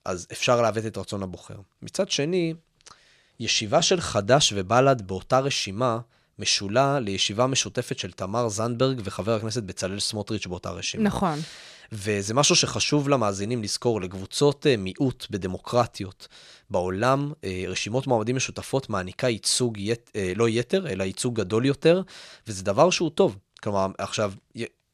אז אפשר לעוות את רצון הבוחר. מצד שני, ישיבה של חדש ובל"ד באותה רשימה, משולה לישיבה משותפת של תמר זנדברג וחבר הכנסת בצלאל סמוטריץ' באותה רשימה. נכון. וזה משהו שחשוב למאזינים לזכור, לקבוצות מיעוט בדמוקרטיות בעולם, רשימות מועמדים משותפות מעניקה ייצוג, ית... לא יתר, אלא ייצוג גדול יותר, וזה דבר שהוא טוב. כלומר, עכשיו,